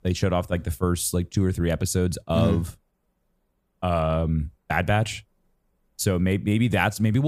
they showed off like the first like two or three episodes of yeah. um, Bad Batch. So maybe maybe that's maybe